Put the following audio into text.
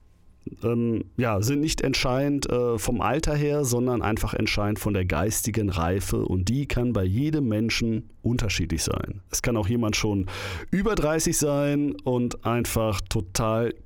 ähm, ja, sind nicht entscheidend äh, vom Alter her, sondern einfach entscheidend von der geistigen Reife und die kann bei jedem Menschen unterschiedlich sein. Es kann auch jemand schon über 30 sein und einfach total